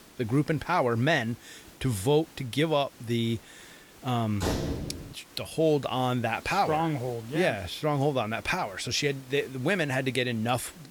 the group in power, men to vote to give up the, um, to hold on that power stronghold yes. yeah stronghold on that power so she had the, the women had to get enough